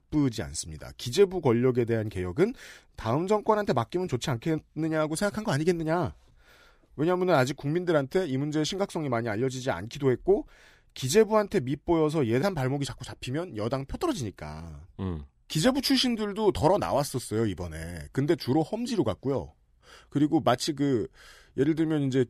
않습니다. 기재부 권력에 대한 개혁은 다음 정권한테 맡기면 좋지 않겠느냐고 생각한 거 아니겠느냐. 왜냐하면 아직 국민들한테 이 문제의 심각성이 많이 알려지지 않기도 했고, 기재부한테 밑보여서 예산 발목이 자꾸 잡히면 여당 표떨어지니까 음. 기재부 출신들도 덜어 나왔었어요, 이번에. 근데 주로 험지로 갔고요. 그리고 마치 그, 예를 들면 이제